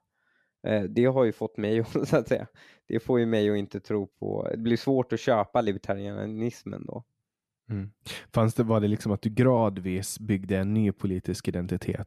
Eh, det har ju fått mig så att, säga. det får ju mig att inte tro på, det blir svårt att köpa libertarianismen då. Mm. Fanns det, var det liksom att du gradvis byggde en ny politisk